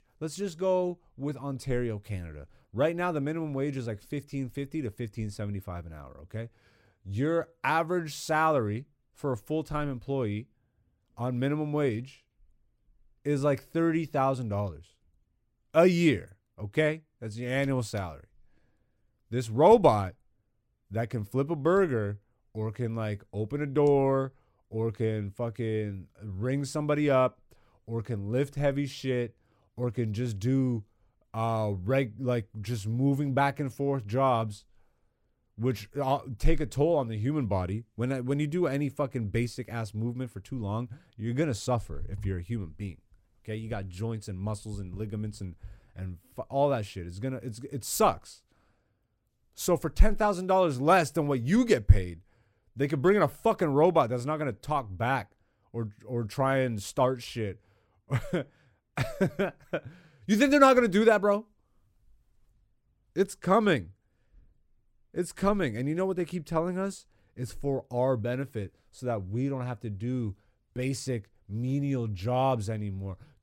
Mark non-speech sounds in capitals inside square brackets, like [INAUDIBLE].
let's just go with ontario canada right now the minimum wage is like 1550 to 1575 an hour okay your average salary for a full time employee on minimum wage is like $30,000 a year. Okay. That's the annual salary. This robot that can flip a burger or can like open a door or can fucking ring somebody up or can lift heavy shit or can just do, uh, reg like just moving back and forth jobs. Which uh, take a toll on the human body when, when you do any fucking basic ass movement for too long, you're gonna suffer if you're a human being. Okay, you got joints and muscles and ligaments and and fu- all that shit. It's gonna it's it sucks. So for ten thousand dollars less than what you get paid, they could bring in a fucking robot that's not gonna talk back or or try and start shit. [LAUGHS] you think they're not gonna do that, bro? It's coming. It's coming. And you know what they keep telling us? It's for our benefit so that we don't have to do basic menial jobs anymore.